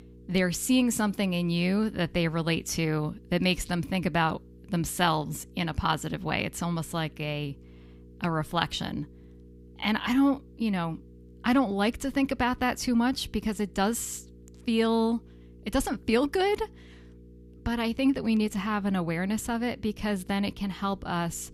they're seeing something in you that they relate to that makes them think about themselves in a positive way it's almost like a, a reflection and i don't you know i don't like to think about that too much because it does feel it doesn't feel good but I think that we need to have an awareness of it because then it can help us